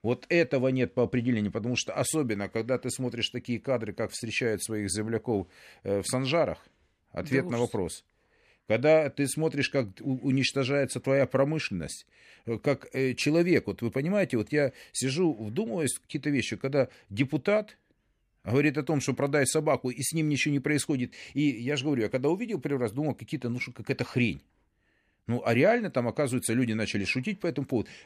вот этого нет по определению потому что особенно когда ты смотришь такие кадры как встречают своих земляков в санжарах ответ Де на вопрос когда ты смотришь, как уничтожается твоя промышленность, как человек, вот вы понимаете, вот я сижу, вдумываюсь в какие-то вещи, когда депутат говорит о том, что продай собаку, и с ним ничего не происходит. И я же говорю, я когда увидел первый раз, думал, какие-то, ну что, как это хрень. Ну, а реально там, оказывается, люди начали шутить по этому поводу.